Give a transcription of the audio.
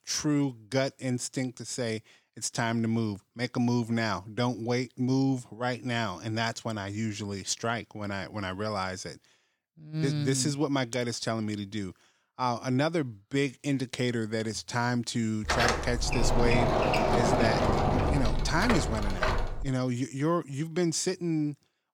true gut instinct to say it's time to move make a move now don't wait move right now and that's when i usually strike when i when i realize it mm. this, this is what my gut is telling me to do uh, another big indicator that it's time to try to catch this wave is that you know time is running out you know you, you're you've been sitting